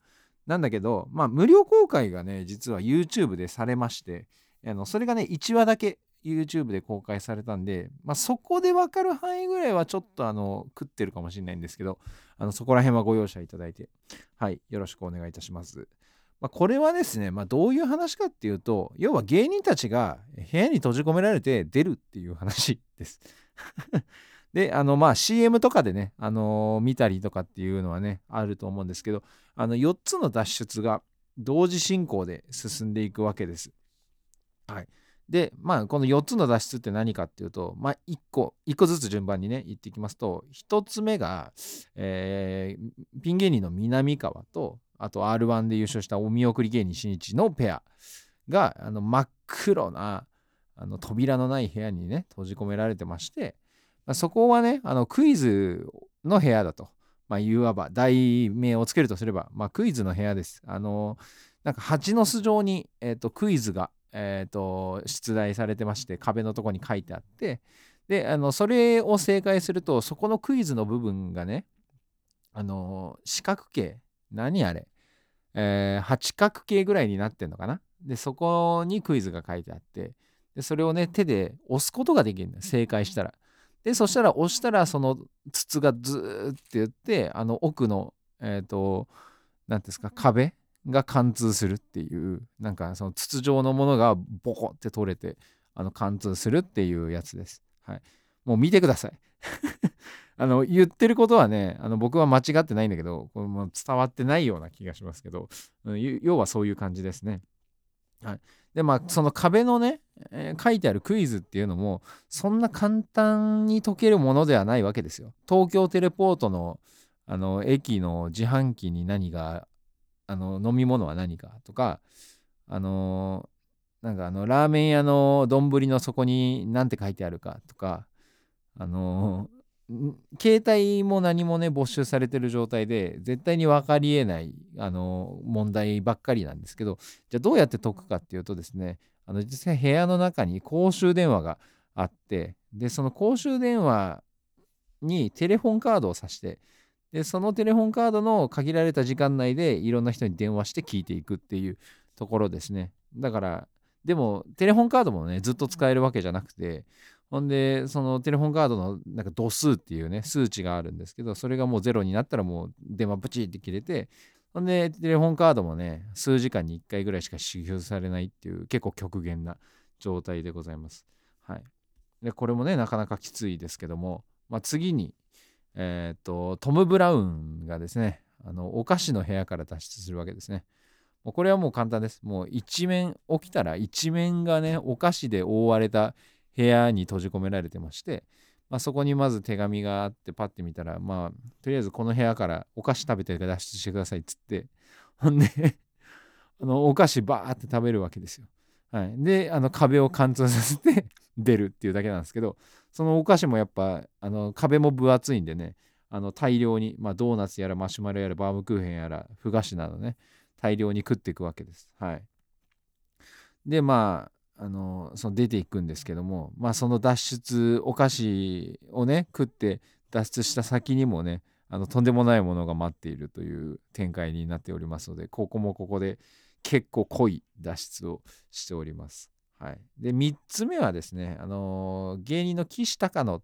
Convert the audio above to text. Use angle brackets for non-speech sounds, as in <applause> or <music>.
なんだけど、まあ、無料公開がね、実は YouTube でされまして、それがね、1話だけ YouTube で公開されたんで、まあ、そこで分かる範囲ぐらいはちょっと、あの、食ってるかもしれないんですけど、そこら辺はご容赦いただいて、はい、よろしくお願いいたします。まあ、これはですね、まあ、どういう話かっていうと、要は芸人たちが部屋に閉じ込められて出るっていう話です。<laughs> で、CM とかでね、あのー、見たりとかっていうのはね、あると思うんですけど、あの4つの脱出が同時進行で進んでいくわけです。はい、で、まあ、この4つの脱出って何かっていうと、まあ、1, 個1個ずつ順番に、ね、言っていきますと、1つ目が、えー、ピン芸人の南川と、あと R1 で優勝したお見送り芸人し一のペアがあの真っ黒なあの扉のない部屋にね閉じ込められてまして、まあ、そこはねあのクイズの部屋だと、まあ、言わば題名をつけるとすれば、まあ、クイズの部屋ですあのなんか蜂の巣状に、えー、とクイズが、えー、と出題されてまして壁のとこに書いてあってであのそれを正解するとそこのクイズの部分がねあの四角形何あれ、えー、八角形ぐらいになってんのかなでそこにクイズが書いてあってそれをね手で押すことができるの正解したらでそしたら押したらその筒がずーっていってあの奥のえっ、ー、と何ですか壁が貫通するっていうなんかその筒状のものがボコンって取れてあの貫通するっていうやつです、はい、もう見てください。<laughs> あの言ってることはねあの僕は間違ってないんだけどこれも伝わってないような気がしますけどう要はそういう感じですね、はい、でまあその壁のね、えー、書いてあるクイズっていうのもそんな簡単に解けるものではないわけですよ東京テレポートの,あの駅の自販機に何があの飲み物は何かとかあのなんかあのラーメン屋の丼の底に何て書いてあるかとかあの、うん携帯も何もね没収されてる状態で絶対に分かりえないあの問題ばっかりなんですけどじゃあどうやって解くかっていうとですねあの実際部屋の中に公衆電話があってでその公衆電話にテレフォンカードを挿してでそのテレフォンカードの限られた時間内でいろんな人に電話して聞いていくっていうところですねだからでもテレフォンカードもねずっと使えるわけじゃなくてほんで、そのテレフォンカードのなんか度数っていうね、数値があるんですけど、それがもうゼロになったらもう電話プチって切れて、ほんで、テレフォンカードもね、数時間に1回ぐらいしか支給されないっていう、結構極限な状態でございます。はい。で、これもね、なかなかきついですけども、次に、えっと、トム・ブラウンがですね、お菓子の部屋から脱出するわけですね。これはもう簡単です。もう一面起きたら一面がね、お菓子で覆われた、部屋に閉じ込められてまして、まし、あ、そこにまず手紙があってパッて見たらまあとりあえずこの部屋からお菓子食べてるから脱出してくださいっつってほんで <laughs> あのお菓子バーって食べるわけですよはいであの壁を貫通させて <laughs> 出るっていうだけなんですけどそのお菓子もやっぱあの壁も分厚いんでねあの大量にまあドーナツやらマシュマロやらバームクーヘンやらふガしなどね大量に食っていくわけですはいでまああの、その出ていくんですけどもまあ、その脱出お菓子をね。食って脱出した先にもね、あのとんでもないものが待っているという展開になっておりますので、ここもここで結構濃い脱出をしております。はいで3つ目はですね。あのー、芸人の岸鷹野っ